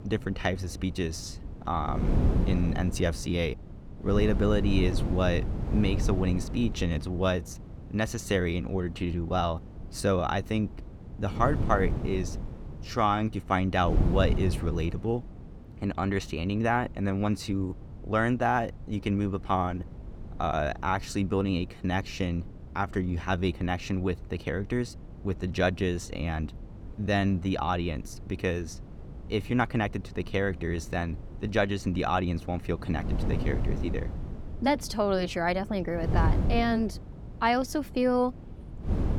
different types of speeches um, in NCFCA. Relatability is what makes a winning speech and it's what's necessary in order to do well. So I think the hard part is trying to find out what is relatable and understanding that. And then once you learn that, you can move upon uh actually building a connection after you have a connection with the characters, with the judges and then the audience. Because if you're not connected to the characters, then the judges and the audience won't feel connected to the characters either. That's totally true. I definitely agree with that. And I also feel